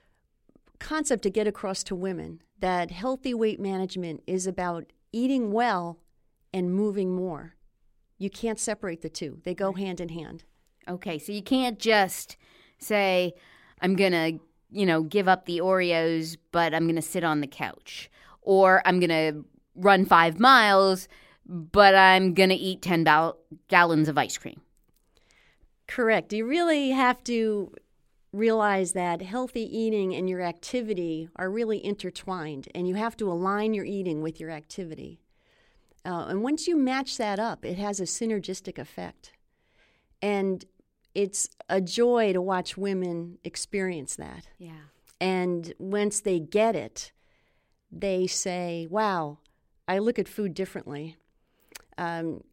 concept to get across to women: that healthy weight management is about eating well and moving more. You can't separate the two; they go hand in hand. Okay, so you can't just say, "I'm gonna." You know, give up the Oreos, but I'm going to sit on the couch. Or I'm going to run five miles, but I'm going to eat 10 ball- gallons of ice cream. Correct. You really have to realize that healthy eating and your activity are really intertwined, and you have to align your eating with your activity. Uh, and once you match that up, it has a synergistic effect. And it's a joy to watch women experience that. yeah. And once they get it, they say, "Wow, I look at food differently." Um,